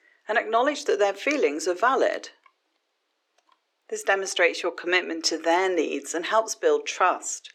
and acknowledge that their feelings are valid. This demonstrates your commitment to their needs and helps build trust.